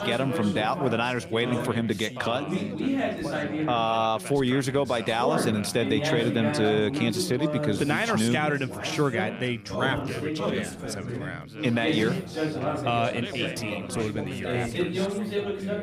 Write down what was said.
get him from doubt? Were the Niners waiting for him to get cut? uh four years ago by dallas and instead they traded them to kansas city because the niners scouted him for sure guy they drafted richie james in the seventh round in that year uh in 18 so it would have been the year after